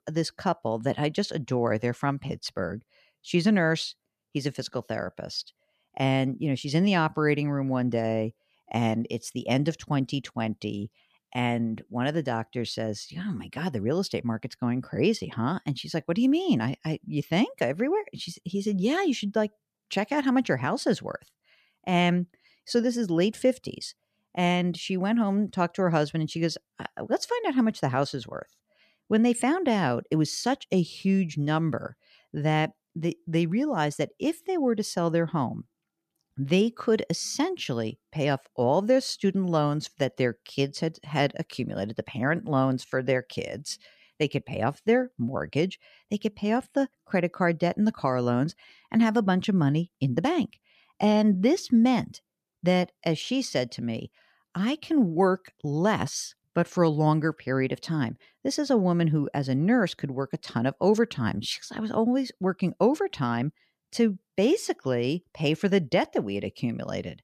this couple that I just adore. They're from Pittsburgh. She's a nurse. He's a physical therapist. And, you know, she's in the operating room one day and it's the end of 2020. And one of the doctors says, Oh my God, the real estate market's going crazy, huh? And she's like, What do you mean? I, I You think everywhere? And she's, he said, Yeah, you should like check out how much your house is worth. And so this is late 50s. And she went home, talked to her husband, and she goes, Let's find out how much the house is worth. When they found out, it was such a huge number that they realized that if they were to sell their home, they could essentially pay off all of their student loans that their kids had, had accumulated the parent loans for their kids. They could pay off their mortgage. They could pay off the credit card debt and the car loans and have a bunch of money in the bank. And this meant that, as she said to me, I can work less. But for a longer period of time. This is a woman who, as a nurse, could work a ton of overtime. She I was always working overtime to basically pay for the debt that we had accumulated.